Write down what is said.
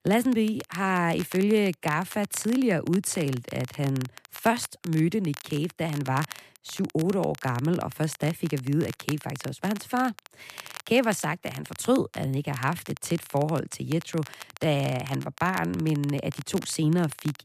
Lassenby har ifølge Garfa tidligere udtalt, at han først mødte Nick Cave, da han var 7-8 år gammel, og først da fik at vide, at Cave faktisk også var hans far. Cave har sagt, at han fortrød, at han ikke har haft et tæt forhold til Jetro, da han var barn, men at de to senere fik